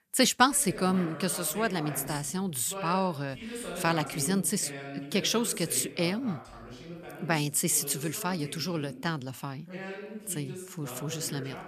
sais, je pense que c'est comme que ce soit de la méditation, du sport, euh, faire la cuisine, quelque chose que tu aimes. Ben, tu sais, si tu veux le faire, il y a toujours le temps de le faire. Oui. Tu sais, il faut, faut juste la mettre.